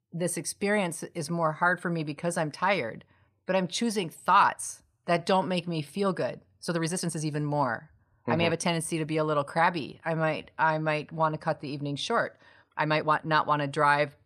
this experience is more hard for me because i'm tired but i'm choosing thoughts that don't make me feel good so the resistance is even more mm-hmm. i may have a tendency to be a little crabby i might i might want to cut the evening short i might want not want to drive